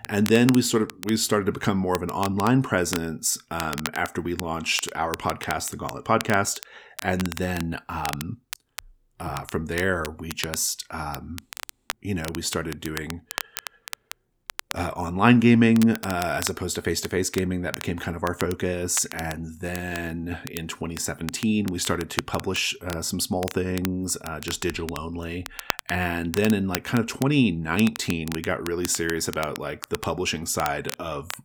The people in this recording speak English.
And then we sort of, we started to become more of an online presence, um, after we launched our podcast, the gauntlet podcast. And then, um, uh, from there we just, um, you know we started doing uh online gaming uh, as opposed to face to face gaming that became kind of our focus and then in 2017 we started to publish uh, some small things uh, just digital only and then in like kind of 2019 we got really serious about like the publishing side of